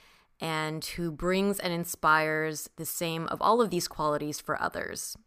And who brings and inspires the same of all of these qualities for others?